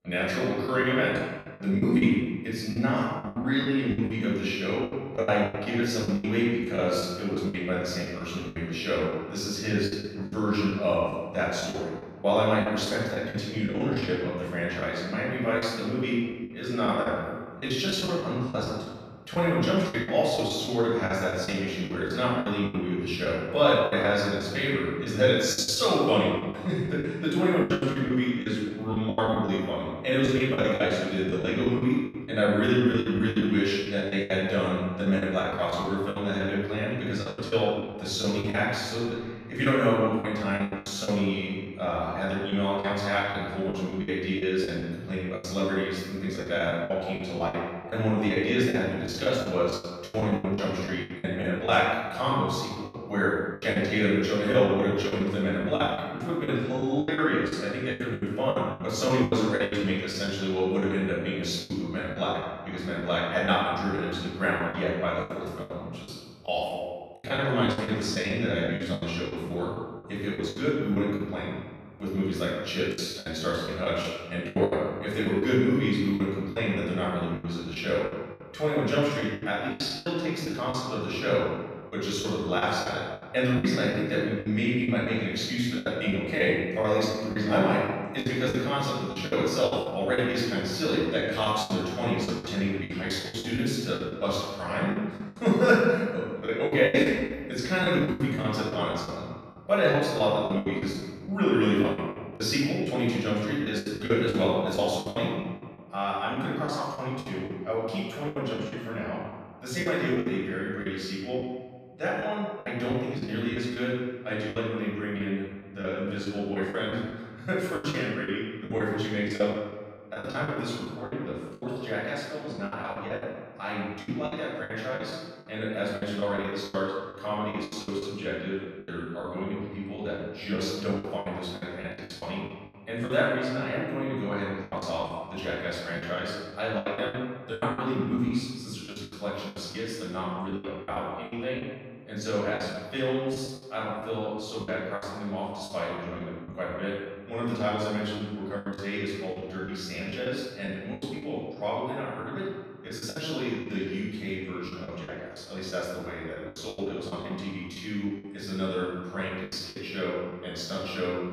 natural occurring event. The movie, it's not really a movie of the show, but I give it some leeway because it was made by the same person who made the show. This is his version of that story. While I might respect that continued ownership of the franchise, Miami Vice, the movie, is not that good. It's just sort of unpleasant. 21 jump street also sort of has that same issue where it's not really a movie of the show but what it has in its favor is that it's so funny the, the 21 jump street movie is remarkably funny and it was made by the guys who did the lego movie and i really really really wish that they had done the men in black crossover film that had been planned because up until the sony hacks so the, if you don't know at one point in time sony uh, had their email accounts hacked and a whole bunch of movie ideas and complaining about celebrities and things like that all came to light and one of the ideas that had been discussed was 21 Jump Street and Men in Black combo sequel, where Channing Tatum and Jonah Hill would have joined the Men in Black, which would have been hilarious. I think that could have been fun, but Sony wasn't ready to make essentially what would have ended up being a spoof of Men in Black, because Men in Black had not been driven into the ground yet by the fourth film, which is awful. It kind of reminds me of the saying that I've used on the show before if it was good, we wouldn't complain. With movies like Chips and Starsky and Hutch and Dora. If they were good movies, we wouldn't complain that they're not really movies of the show. 21 Jump Street at least still takes the concept of the show, but just sort of laughs at it. And the reason I think that we maybe might make an excuse for that being okay, or at least the reason I might, is because the concept of the show itself already is kind of silly that cops in their 20s are pretending to be high school students to bust crime. okay? It's kind of a goofy concept on its own. But it helps a lot that the movie is really, really funny. The sequel, 22 Jump Street, is good as well. It's also funny. Uh, I'm going to cross off 22. I will keep 21 Jump Street for now. The same idea with a very Brady sequel. That one, I don't think, is nearly as good. I do like when they bring in the invisible boyfriend for Jan Brady, the boyfriend she makes up. At the time of this recording, the fourth Jackass film is not out yet. I do like that franchise. And as mentioned already at the start, comedy is so subjective. There are going to be people that just don't find those kind of antics funny. And for that reason, I am going to go ahead and cross off the Jackass franchise. I like them. They're not really movies, since they're just a collection of skits, they're not really about anything. And so, as films, I don't feel so bad crossing them off, despite enjoying them quite a bit. One of the titles I mentioned we're covering today is called Dirty Sanchez, and most people have probably not heard of it. It's essentially the UK version of Jackass. At least that's the way that it was sold. It was on MTV2. It's another prank and skit show and stunt show,